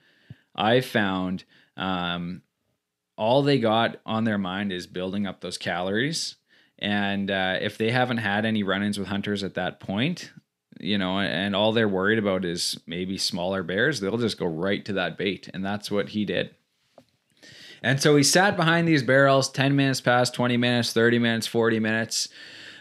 I found um, all they got on their mind is building up those calories. And uh, if they haven't had any run ins with hunters at that point, you know, and all they're worried about is maybe smaller bears, they'll just go right to that bait. And that's what he did. And so he sat behind these barrels 10 minutes past, 20 minutes, 30 minutes, 40 minutes.